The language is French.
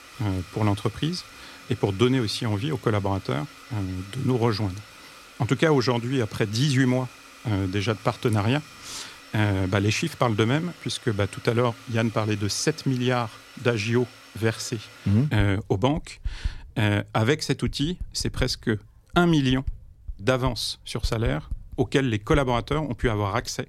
Pour l'entreprise et pour donner aussi envie aux collaborateurs de nous rejoindre. En tout cas, aujourd'hui, après 18 mois déjà de partenariat, les chiffres parlent d'eux-mêmes, puisque bah, tout à l'heure, Yann parlait de 7 milliards d'agios versés mmh. aux banques. Avec cet outil, c'est presque 1 million d'avances sur salaire auxquelles les collaborateurs ont pu avoir